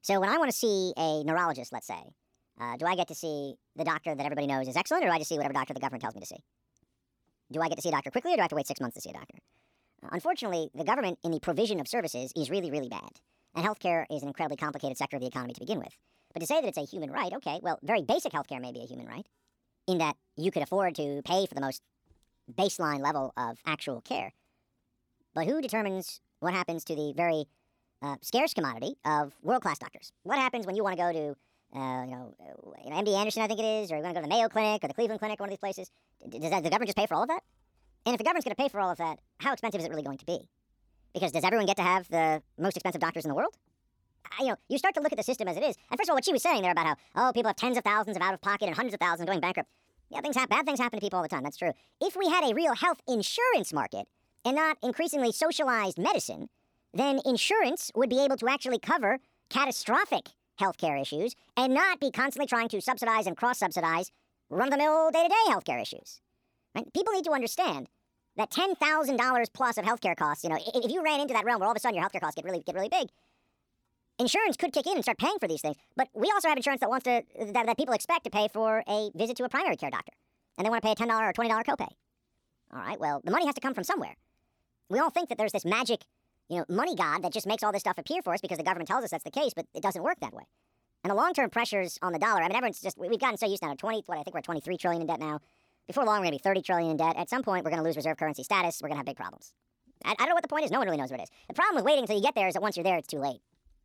So, when I want to see a neurologist, let's say, uh, do I get to see the doctor that everybody knows is excellent, or do I just see whatever doctor the government tells me to see? Do I get to see a doctor quickly, or do I have to wait six months to see a doctor? Uh, unfortunately, the government in the provision of services is really, really bad. And healthcare is an incredibly complicated sector of the economy to begin with. But to say that it's a human right, okay, well, very basic healthcare may be a human right in that you could afford to pay for the most baseline level of actual care. But who determines what happens to the very uh, scarce commodity of world class doctors? What happens when you want to go to uh, you know, you know, MD Anderson, I think it is, or you going to go to the Mayo Clinic or the Cleveland Clinic or one of these places. D- does that, the government just pay for all of that? And if the government's going to pay for all of that, how expensive is it really going to be? Because does everyone get to have the most expensive doctors in the world? I, you know, you start to look at the system as it is. And first of all, what she was saying there about how oh people have tens of thousands of out of pocket and hundreds of thousands going bankrupt. Yeah, things happen, bad things happen to people all the time. That's true. If we had a real health insurance market and not increasingly socialized medicine, then insurance would be able to actually cover catastrophic health care issues and not be constantly trying to subsidize and cross subsidize run of the mill, day to day health care issues. Right? People need to understand. That $10,000 plus of healthcare costs, you know, if you ran into that realm where all of a sudden your healthcare costs get really, get really big, insurance could kick in and start paying for these things. But we also have insurance that wants to, that, that people expect to pay for a visit to a primary care doctor and they want to pay a $10 or $20 copay. All right. Well, the money has to come from somewhere. We all think that there's this magic. You know, money god that just makes all this stuff appear for us because the government tells us that's the case, but it doesn't work that way. And the long term pressures on the dollar I mean, everyone's just, we, we've gotten so used now to that, 20, what I think we're at 23 trillion in debt now. Before long, we're going to be 30 trillion in debt. At some point, we're going to lose reserve currency status. We're going to have big problems. I, I don't know what the point is. No one really knows what it is. The problem with waiting until you get there is that once you're there, it's too late.